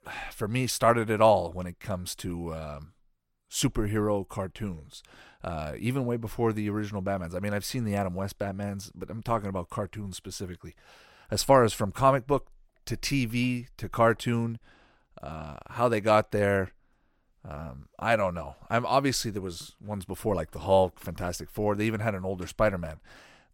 for me, started it all when it comes to um, superhero cartoons. Uh, even way before the original Batmans. I mean, I've seen the Adam West Batmans, but I'm talking about cartoons specifically. As far as from comic book, to TV, to cartoon, uh, how they got there, um, I don't know. I'm obviously there was ones before, like the Hulk, Fantastic Four. They even had an older Spider Man,